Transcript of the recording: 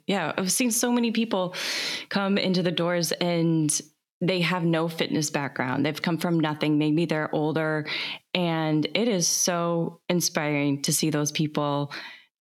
Yeah. I've seen so many people come into the doors and they have no fitness background, they've come from nothing. Maybe they're older. And it is so inspiring to see those people